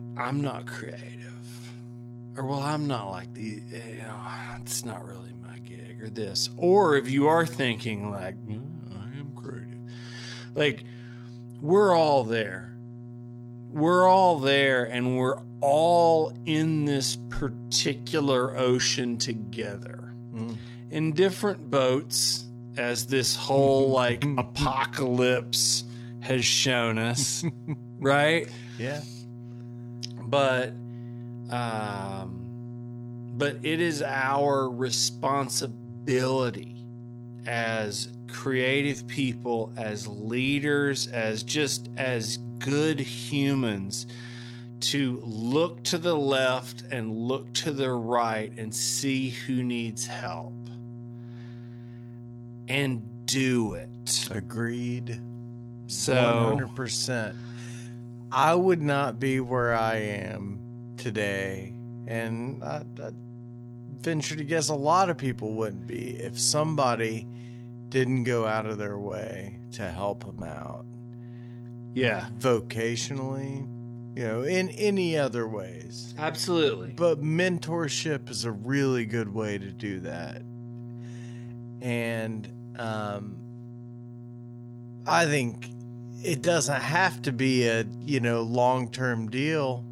i'm not creative or well i'm not like the you know, it's not really my gig or this or if you are thinking like mm, i am creative like we're all there we're all there and we're all in this particular ocean together mm. in different boats as this whole like apocalypse has shown us right yeah but um but it is our responsibility as creative people, as leaders, as just as good humans, to look to the left and look to the right and see who needs help and do it. Agreed. 100%. So 100%. I would not be where I am today. And I, I venture to guess a lot of people wouldn't be if somebody didn't go out of their way to help them out. Yeah. Vocationally, you know, in any other ways. Absolutely. But mentorship is a really good way to do that and um i think it doesn't have to be a you know long term deal